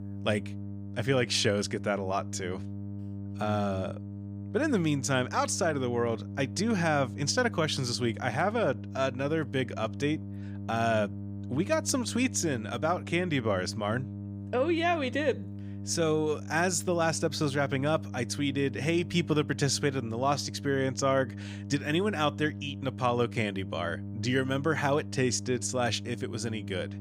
like i feel like shows get that a lot too uh but in the meantime outside of the world i do have instead of questions this week i have a another big update uh we got some tweets in about candy bars, Marn. Oh, yeah, we did. So, as the last episode's wrapping up, I tweeted, Hey, people that participated in the Lost Experience ARG, did anyone out there eat an Apollo candy bar? Do you remember how it tasted, slash, if it was any good?